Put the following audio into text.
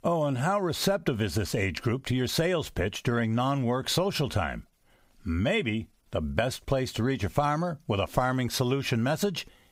Oh, and how receptive is this age group to your sales pitch during non-work social time? Maybe the best place to reach a farmer with a farming solution message